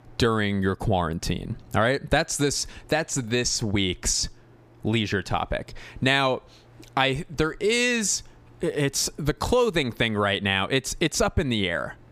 during your quarantine. All right, that's this that's this week's leisure topic. Now, I there is it's the clothing thing right now it's it's up in the air